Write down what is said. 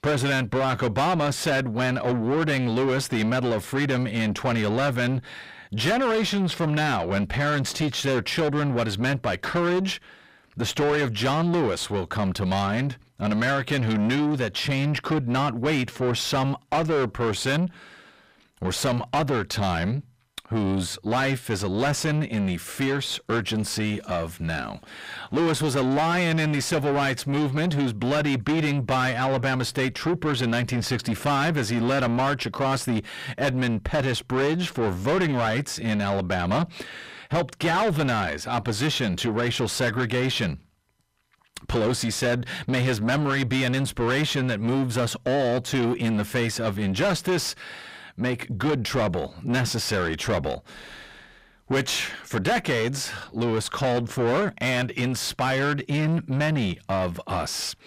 President Barack Obama said when awarding Lewis the Medal of Freedom in 2011, Generations from now, when parents teach their children what is meant by courage, the story of John Lewis will come to mind. An American who knew that change could not wait for some other person or some other time, whose life is a lesson in the fierce urgency of now. Lewis was a lion in the civil rights movement, whose bloody beating by Alabama state troopers in 1965, as he led a march across the Edmund Pettus Bridge for voting rights in Alabama, helped galvanize opposition to racial segregation. Pelosi said, May his memory be an inspiration that moves us all to, in the face of injustice, make good trouble necessary trouble. Which, for decades, Lewis called for and inspired in many of us.